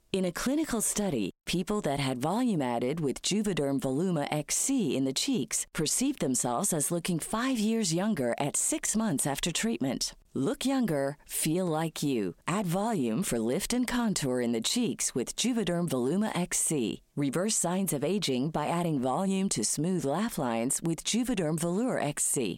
in a clinical study people that had volume added with juvederm voluma xc in the cheeks perceived themselves as looking five years younger at six months after treatment. Look younger, feel like you. Add volume for lift and contour in the cheeks with Juvederm Voluma XC. Reverse signs of aging by adding volume to smooth laugh lines with Juvederm Velour XC.